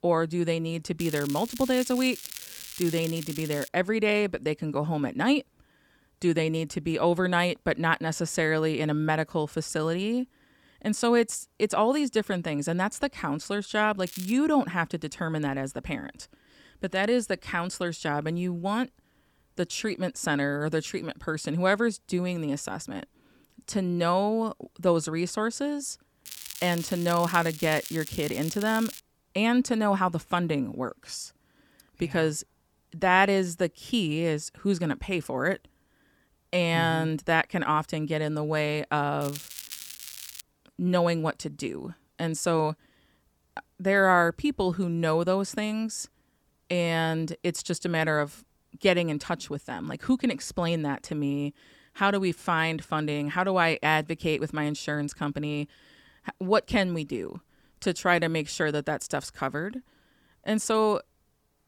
or do they need to be there multiple days a week? Do they need to be there every day, but they can go home at night? Do they need to be overnight, but not necessarily in a medical facility? And so it's it's all these different things and that's the counselor's job like you don't have to determine that as the parent. But that is the counselor's job and you want the treatment center or the treatment person whoever's doing the assessment to know those resources and to know how to get your kid into them and to know how the funding works. Because yeah. that is the key is who's going to pay for it and yeah. that can often get in the way of Knowing what to do. And so there are people who know those things, and it's just a matter of getting in touch with them. Like, who can explain that to me? How do we find funding? How do I advocate with my insurance company? What can we do to try to make sure that that stuff's covered? And so